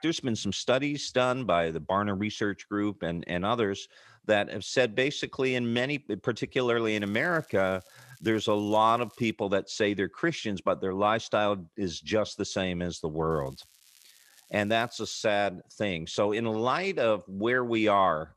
there's been some studies done by the Barna Research Group and, and others that have said basically in many particularly in America there's a lot of people that say they're Christians but their lifestyle is just the same as the world and that's a sad thing so in light of where we are